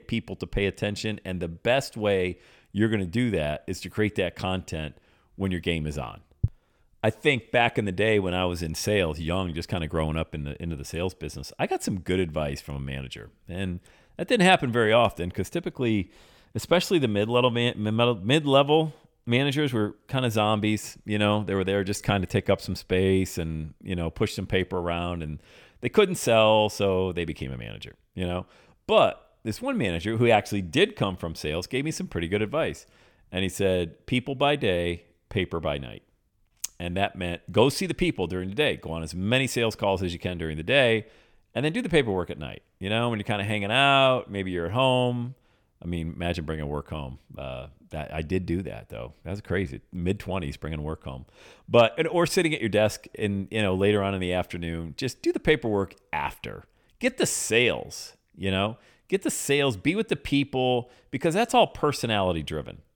people to pay attention and the best way you're going to do that is to create that content when your game is on I think back in the day when I was in sales young just kind of growing up in the into the sales business I got some good advice from a manager and that didn't happen very often cuz typically especially the mid mid level man, managers were kind of zombies you know they were there just kind of take up some space and you know push some paper around and they couldn't sell so they became a manager you know but this one manager who actually did come from sales gave me some pretty good advice and he said people by day paper by night and that meant go see the people during the day. Go on as many sales calls as you can during the day, and then do the paperwork at night. You know, when you're kind of hanging out, maybe you're at home. I mean, imagine bringing work home. Uh, that I did do that though. That was crazy. Mid twenties bringing work home, but or sitting at your desk and you know later on in the afternoon, just do the paperwork after. Get the sales. You know, get the sales. Be with the people because that's all personality driven